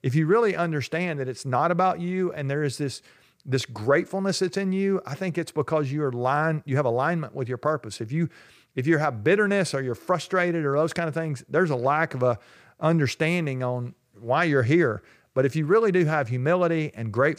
if you really understand that it's not about you and there is this this gratefulness that's in you i think it's because you're line you have alignment with your purpose if you if you have bitterness or you're frustrated or those kind of things there's a lack of a understanding on why you're here but if you really do have humility and